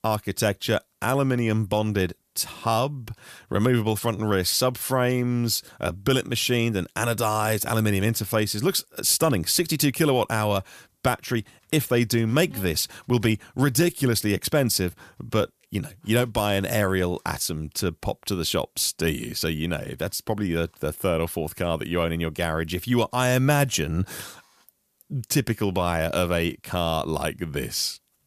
architecture, aluminium bonded tub, removable front and rear subframes, a billet machined and anodized aluminium interfaces. Looks stunning. 62 kilowatt hour battery if they do make this will be ridiculously expensive but you know you don't buy an aerial atom to pop to the shops do you so you know that's probably the third or fourth car that you own in your garage if you are I imagine typical buyer of a car like this